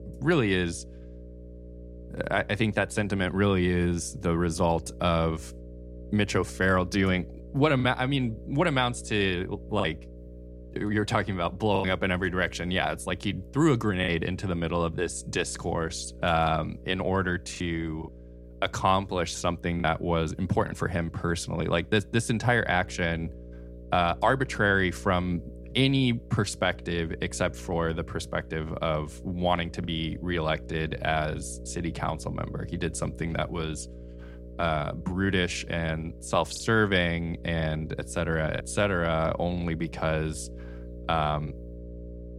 really is. I, I think that sentiment really is the result of Mitch O'Farrell doing what am- I mean, what amounts to like you're talking about blowing up in every direction. Yeah, it's like he threw a grenade into the middle of this discourse um, in order to accomplish something that was important for him personally. Like this, this entire action. Uh, arbitrary from any perspective except for the perspective of wanting to be reelected as city council member. He did something that was uh, brutish and self-serving, and et cetera, et cetera, only because um,